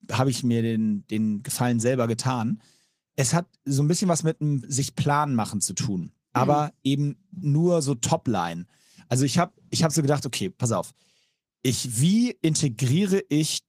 habe ich mir den, den Gefallen selber getan. Es hat so ein bisschen was mit dem sich Plan machen zu tun, mhm. aber eben nur so Topline. Also ich habe, ich habe so gedacht, okay, pass auf. Ich, wie integriere ich